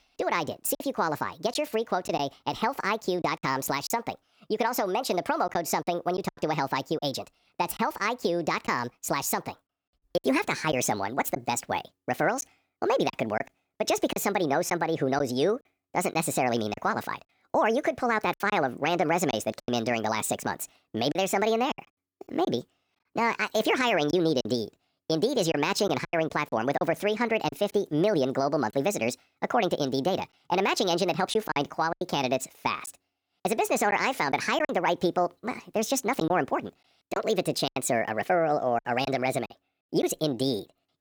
Do what I did. See if you qualify. Get your free quote today at healthiq.com/something. You can also mention the promo code something when you talk to a Health IQ agent. That's healthiq.com/something. If you have to hire someone, what's the best way? Referrals? Well, maybe that could work, but just because somebody knows somebody who knows you doesn't necessarily mean they're qualified. Or you could pull out that file of random resumes that came in during the last 6 months. Maybe there's somebody in there. Maybe now, I, if you're hiring, you need Indeed. Indeed is your matching and hiring platform with over 350 million global monthly visitors, according to Indeed data, and a matching engine that helps you find quality candidates fast. As a business owner, I've found that hiring the right people, well, there's just nothing more important. Don't leave it to chance or a referral or a random resume. Use Indeed.